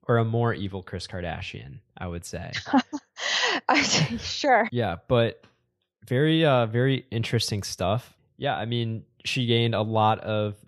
or a more evil chris kardashian i would say sure yeah but very uh very interesting stuff yeah i mean she gained a lot of